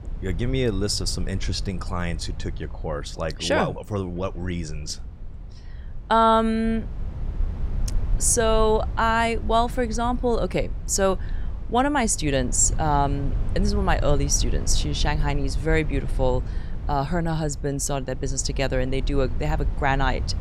you know, give me a list of some interesting clients who took your course. Like sure. what, for what reasons? Um, so I well for example, okay so one of my students um, and this is one of my early students she's Shanghainese, very beautiful uh, her and her husband started their business together and they do a, they have a granite